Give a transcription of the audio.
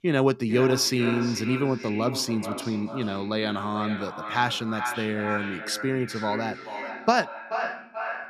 you know, with the Yoda scenes and even with the love scenes between, you know, Leia and Han, the the passion that's there and the experience of all that. But